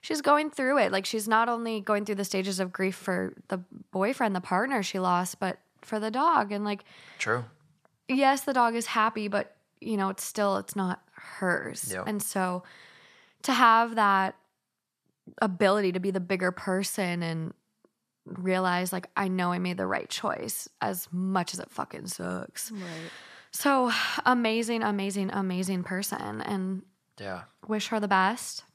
she's going through it like she's not only going through the stages of grief for the boyfriend the partner she lost but for the dog and like true yes the dog is happy but you know it's still it's not hers yeah. and so to have that ability to be the bigger person and realize like i know i made the right choice as much as it fucking sucks right so amazing amazing amazing person and yeah. Wish her the best.